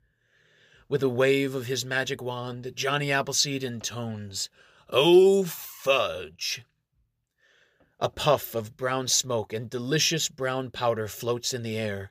With a wave of his magic wand, Johnny Appleseed intones, Oh fudge! A puff of brown smoke and delicious brown powder floats in the air.